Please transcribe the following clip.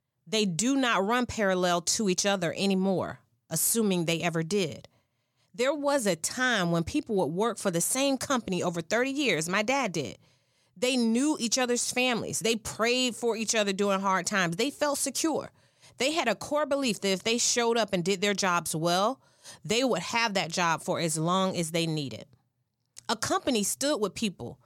They do not run parallel to each other anymore, assuming they ever did. There was a time when people would work for the same company over 30 years, my dad did. They knew each other's families. They prayed for each other during hard times. They felt secure. They had a core belief that if they showed up and did their jobs well, they would have that job for as long as they needed. A company stood with people